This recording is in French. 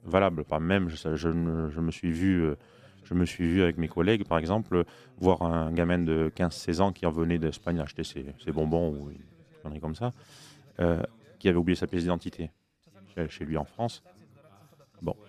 valable, pas même, je, je, je, me suis vu, euh, je me suis vu avec mes collègues par exemple, voir un gamin de 15-16 ans qui revenait d'Espagne acheter ses, ses bonbons ou une connerie comme ça, euh, qui avait oublié sa pièce d'identité chez lui en France bon,